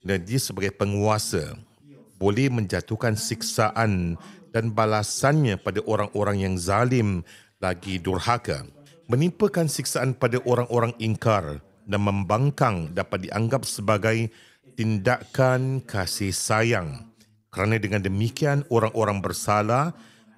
Dia sebagai penguasa boleh menjatuhkan siksaan dan balasannya pada orang-orang yang zalim lagi durhaka menimpakan siksaan pada orang-orang ingkar dan membangkang dapat dianggap sebagai tindakan kasih sayang kerana dengan demikian orang-orang bersalah